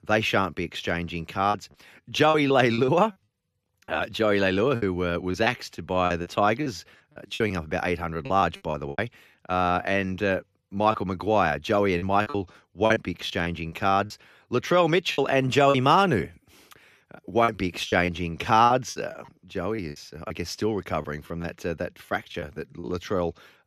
They shan't be exchanging cards. Joey Leilua. Uh, Joey LeLua, who uh, was axed by the Tigers, uh, chewing up about eight hundred large, by the way. Uh, and uh, Michael Maguire, Joey and Michael won't be exchanging cards. Latrell Mitchell and Joey Manu won't be exchanging cards. Uh, Joey is, uh, I guess, still recovering from that uh, that fracture that Latrell